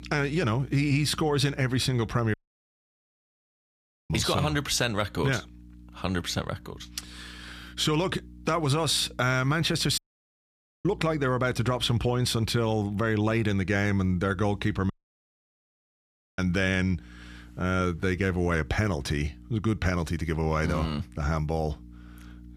him. Uh, you know, he, he scores in every single Premier Campbell. He's got hundred so. percent record. Yeah. 100% record. So, look, that was us. Uh, Manchester City looked like they were about to drop some points until very late in the game, and their goalkeeper made And then uh, they gave away a penalty. It was a good penalty to give away, though, the, mm. the handball.